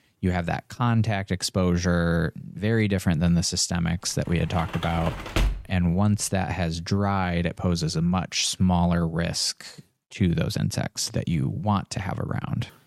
you have that contact exposure, very different than the systemics that we had talked about. And once that has dried, it poses a much smaller risk to those insects that you want to have around